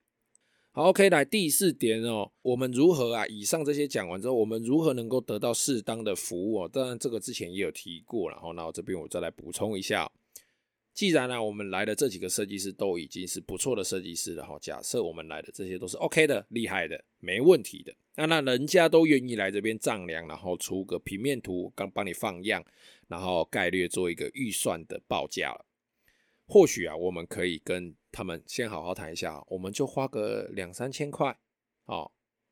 好，OK，来第四点哦，我们如何啊？以上这些讲完之后，我们如何能够得到适当的服务哦？当然，这个之前也有提过然后呢，这边我再来补充一下、哦。既然呢、啊，我们来的这几个设计师都已经是不错的设计师了、哦，哈，假设我们来的这些都是 OK 的、厉害的、没问题的，那那人家都愿意来这边丈量，然后出个平面图，刚帮你放样，然后概略做一个预算的报价了。或许啊，我们可以跟。他们先好好谈一下，我们就花个两三千块，哦